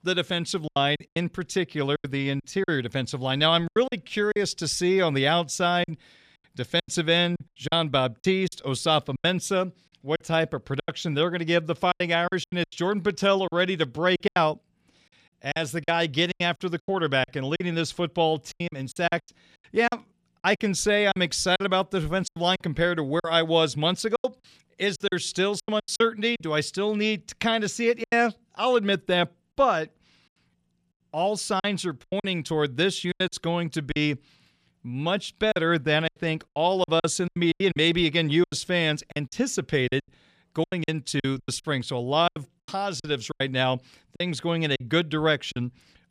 the defensive line, in particular, the interior defensive line. Now, I'm really curious to see on the outside defensive end Jean-Baptiste Osafa Mensa what type of production they're going to give the Fighting Irish and is Jordan Patel ready to break out as the guy getting after the quarterback and leading this football team in sacks yeah I can say I'm excited about the defensive line compared to where I was months ago is there still some uncertainty do I still need to kind of see it yeah I'll admit that but all signs are pointing toward this unit's going to be much better than I think all of us in the media and maybe again U.S. fans anticipated going into the spring. So, a lot of positives right now, things going in a good direction